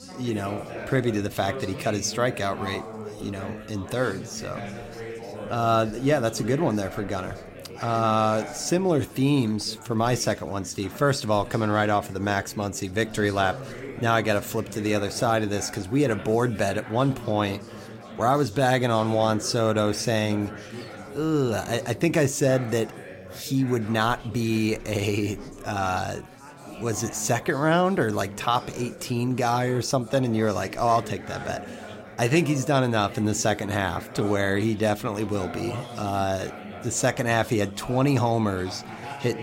you know, privy to the fact that he cut his strikeout rate, you know, in thirds. So uh, yeah, that's a good one there for Gunner. Uh, similar themes for my second one, Steve. First of all, coming right off of the Max Muncie victory lap. Now I got to flip to the other side of this because we had a board bet at one point where I was bagging on Juan Soto saying, Ugh, I, I think I said that he would not be a, uh, was it second round or like top 18 guy or something? And you were like, oh, I'll take that bet. I think he's done enough in the second half to where he definitely will be. Uh, the second half, he had 20 homers, hit